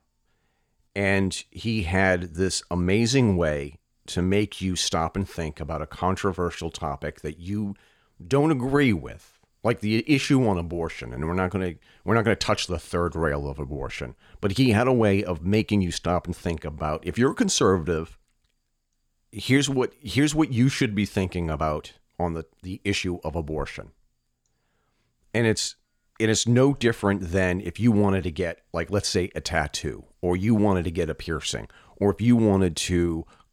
And he had this amazing way to make you stop and think about a controversial topic that you don't agree with, like the issue on abortion. And we're not gonna we're not gonna touch the third rail of abortion. But he had a way of making you stop and think about if you're a conservative, here's what here's what you should be thinking about on the, the issue of abortion. And it's and it it's no different than if you wanted to get like let's say a tattoo or you wanted to get a piercing or if you wanted to